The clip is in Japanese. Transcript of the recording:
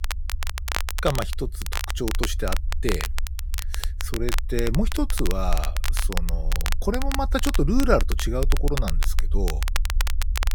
が一つ特徴としてあって、それで、もう一つは、その、これもまたちょっとルーラルと違うところなんですけど